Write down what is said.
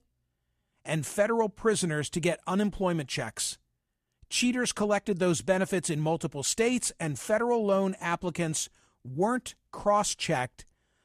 and federal prisoners to get unemployment checks. Cheaters collected those benefits in multiple states, and federal loan applicants weren't cross-checked